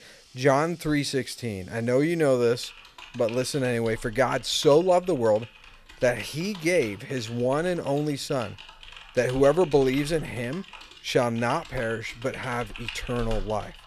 John three sixteen. I know you know this, but listen anyway. For God so loved the world, that he gave his one and only Son, that whoever believes in him shall not perish but have eternal life.